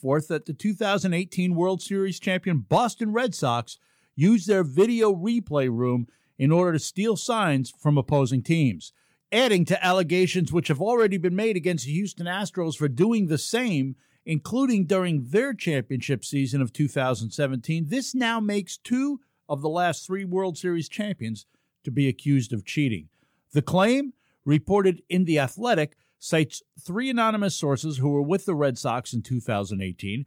that the 2018 World Series champion Boston Red Sox. Use their video replay room in order to steal signs from opposing teams. Adding to allegations which have already been made against the Houston Astros for doing the same, including during their championship season of 2017, this now makes two of the last three World Series champions to be accused of cheating. The claim, reported in The Athletic, cites three anonymous sources who were with the Red Sox in 2018.